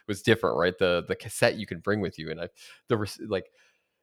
was different, right? The the cassette you can bring with you, and I, the like,